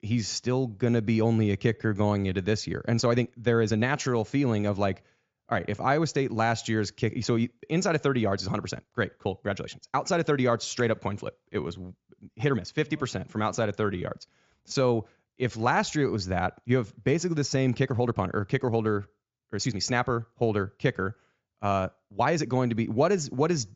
he's still going to be only a kicker going into this year. And so I think there is a natural feeling of like, all right, if Iowa State last year's kick, so inside of 30 yards is 100%. Great. Cool. Congratulations. Outside of 30 yards, straight up coin flip. It was... Hit or miss 50% from outside of 30 yards. So, if last year it was that, you have basically the same kicker holder punter or kicker holder, or excuse me, snapper holder kicker. Uh, why is it going to be? What is what is